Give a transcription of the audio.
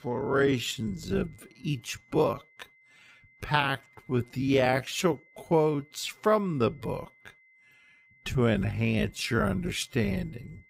of each book packed with the actual quotes from the book to enhance your understanding.